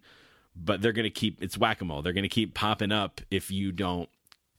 but they're going to keep it's whack-a-mole they're going to keep popping up if you don't